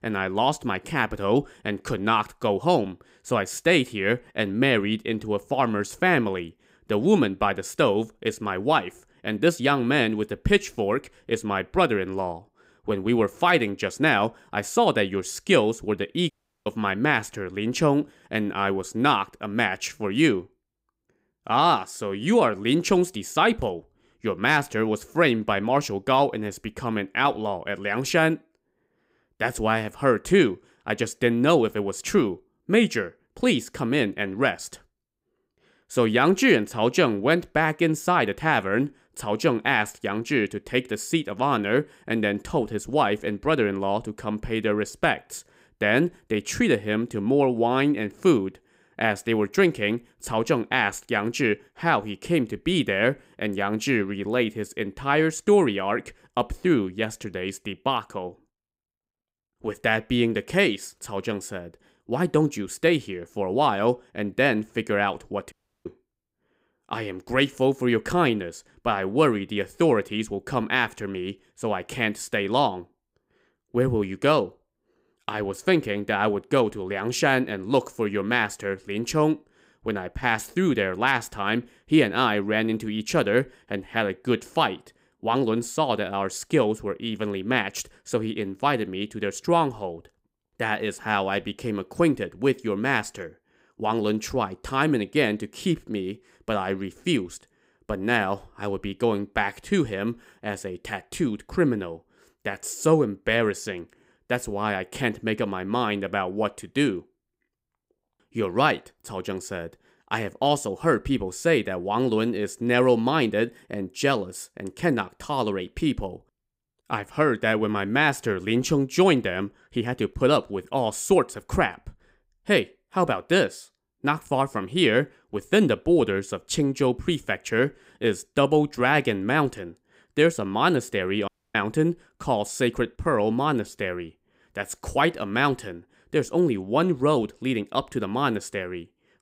and I lost my capital and could not go home, so I stayed here and married into a farmer's family. The woman by the stove is my wife, and this young man with the pitchfork is my brother in law. When we were fighting just now, I saw that your skills were the equal of my master Lin Chong, and I was not a match for you. Ah, so you are Lin Chong's disciple. Your master was framed by Marshal Gao and has become an outlaw at Liangshan. That's what I have heard too. I just didn't know if it was true. Major, please come in and rest. So Yang Zhi and Cao Zheng went back inside the tavern. Cao Zheng asked Yang Zhi to take the seat of honor and then told his wife and brother-in-law to come pay their respects. Then they treated him to more wine and food. As they were drinking, Cao Zheng asked Yang Zhi how he came to be there, and Yang Zhi relayed his entire story arc up through yesterday's debacle. With that being the case, Cao Zheng said, why don't you stay here for a while and then figure out what to I am grateful for your kindness but I worry the authorities will come after me so I can't stay long. Where will you go? I was thinking that I would go to Liangshan and look for your master Lin Chong. When I passed through there last time, he and I ran into each other and had a good fight. Wang Lun saw that our skills were evenly matched so he invited me to their stronghold. That is how I became acquainted with your master. Wang Lun tried time and again to keep me, but I refused. But now, I would be going back to him as a tattooed criminal. That's so embarrassing. That's why I can't make up my mind about what to do. You're right, Cao Zheng said. I have also heard people say that Wang Lun is narrow-minded and jealous and cannot tolerate people. I've heard that when my master Lin Chung joined them, he had to put up with all sorts of crap. Hey, how about this? Not far from here, within the borders of Qingzhou Prefecture, is Double Dragon Mountain. There's a monastery on mountain called Sacred Pearl Monastery. That's quite a mountain. There's only one road leading up to the monastery.